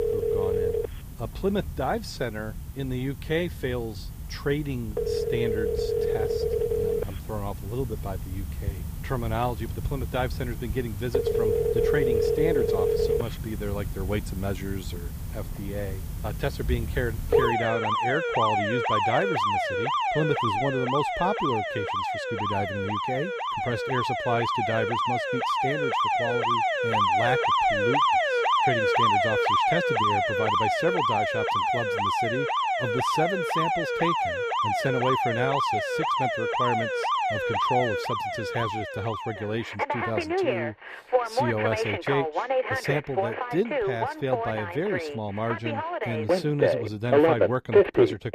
who have gone in. A Plymouth dive center in the U.K. fails trading standards test, and I'm I'm thrown off a little bit by the U.K terminology but the plymouth dive center has been getting visits from the trading standards office so it must be their, like their weights and measures or fda uh, tests are being carried, carried out on air quality used by divers in the city plymouth is one of the most popular locations for scuba diving in the uk compressed air supplies to divers must meet standards for quality and lack of pollutants trading standards officers tested the air provided by several dive shops and clubs in the city of the seven samples taken and sent away for analysis six met the requirements of control of substances hazardous to health regulations 2002 COSHH. The sample that didn't pass failed by a very small margin. And as soon as it was identified, work on the compressor